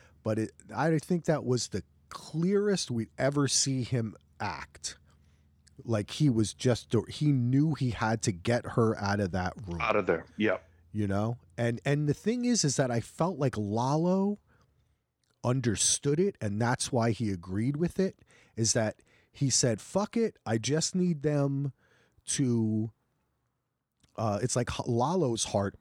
but it, I think that was the clearest we'd ever see him act. Like he was just he knew he had to get her out of that room. Out of there. Yep you know and and the thing is is that i felt like lalo understood it and that's why he agreed with it is that he said fuck it i just need them to uh it's like H- lalo's heart